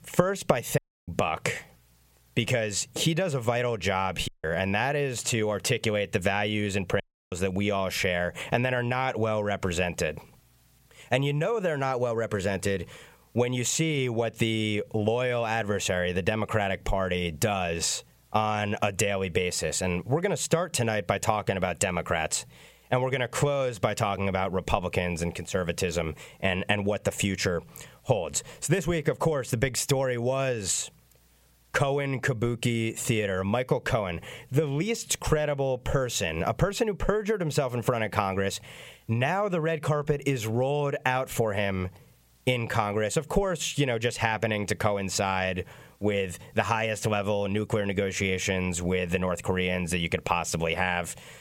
first by thanking Buck because he does a vital job here, and that is to articulate the values and principles that we all share and that are not well represented. And you know they're not well represented. When you see what the loyal adversary, the Democratic Party, does on a daily basis. And we're gonna to start tonight by talking about Democrats, and we're gonna close by talking about Republicans and conservatism and and what the future holds. So this week, of course, the big story was Cohen Kabuki Theater, Michael Cohen, the least credible person, a person who perjured himself in front of Congress. Now the red carpet is rolled out for him. In Congress, of course, you know, just happening to coincide with the highest level nuclear negotiations with the North Koreans that you could possibly have.